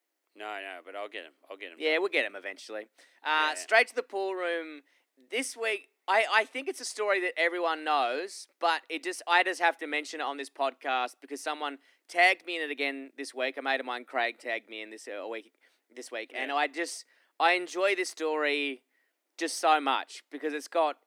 No, no, but I'll get him. I'll get him. Yeah, man. we'll get him eventually. Uh, yeah, straight yeah. to the pool room this week. I, I think it's a story that everyone knows, but it just I just have to mention it on this podcast because someone tagged me in it again this week. A mate of mine, Craig, tagged me in this uh, week this week, yeah. and I just I enjoy this story just so much because it's got